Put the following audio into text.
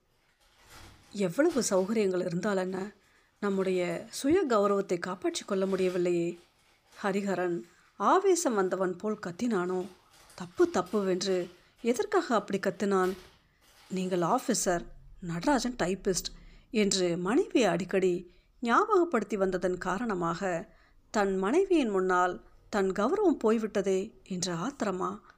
எவ்வளவு சௌகரியங்கள் இருந்தாலென்ன நம்முடைய சுய கௌரவத்தை கொள்ள முடியவில்லையே ஹரிகரன் ஆவேசம் வந்தவன் போல் கத்தினானோ தப்பு தப்பு வென்று எதற்காக அப்படி கத்தினான் நீங்கள் ஆபீசர் நடராஜன் டைபிஸ்ட் என்று மனைவியை அடிக்கடி ஞாபகப்படுத்தி வந்ததன் காரணமாக தன் மனைவியின் முன்னால் தன் கௌரவம் போய்விட்டதே என்ற ஆத்திரமா